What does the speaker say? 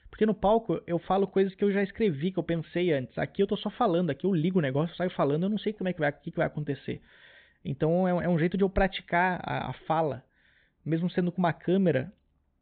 porque no palco eu falo coisas que eu já escrevi que eu pensei antes aqui eu tô só falando aqui eu ligo o negócio eu saio falando eu não sei como é que vai o que vai acontecer então é um, é um jeito de eu praticar a, a fala mesmo sendo com uma câmera